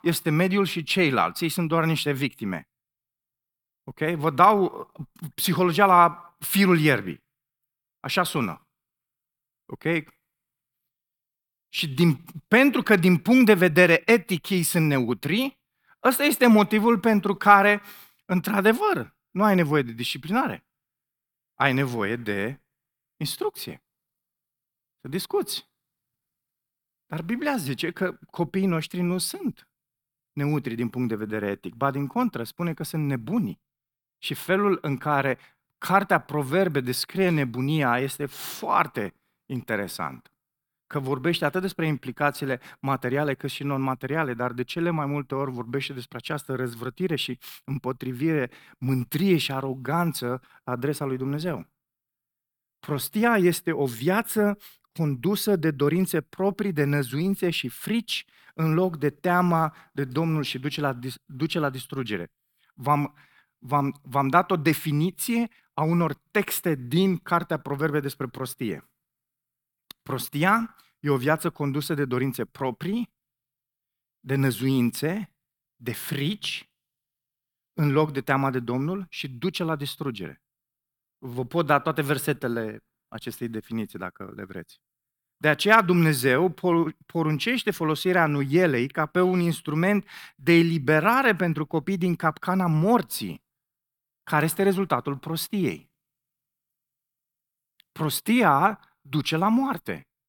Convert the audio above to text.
este mediul și ceilalți. Ei sunt doar niște victime. Ok? Vă dau psihologia la firul ierbii. Așa sună. Ok? Și din, pentru că, din punct de vedere etic, ei sunt neutri, ăsta este motivul pentru care. Într-adevăr, nu ai nevoie de disciplinare. Ai nevoie de instrucție. Să discuți. Dar Biblia zice că copiii noștri nu sunt neutri din punct de vedere etic. Ba, din contră, spune că sunt nebuni. Și felul în care Cartea Proverbe descrie nebunia este foarte interesant că vorbește atât despre implicațiile materiale, cât și non-materiale, dar de cele mai multe ori vorbește despre această răzvrătire și împotrivire, mântrie și aroganță la adresa lui Dumnezeu. Prostia este o viață condusă de dorințe proprii, de năzuințe și frici, în loc de teama de Domnul și duce la, duce la distrugere. V-am, v-am, v-am dat o definiție a unor texte din Cartea Proverbe despre prostie. Prostia e o viață condusă de dorințe proprii, de năzuințe, de frici, în loc de teama de Domnul și duce la distrugere. Vă pot da toate versetele acestei definiții, dacă le vreți. De aceea Dumnezeu poruncește folosirea nuielei ca pe un instrument de eliberare pentru copii din capcana morții, care este rezultatul prostiei. Prostia duce la moarte.